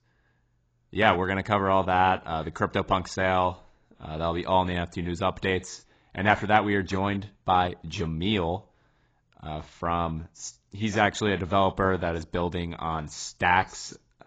Yeah, we're going to cover all that. Uh, the CryptoPunk sale, uh, that'll be all in the NFT news updates. And after that, we are joined by Jamil uh, from he's actually a developer that is building on Stacks,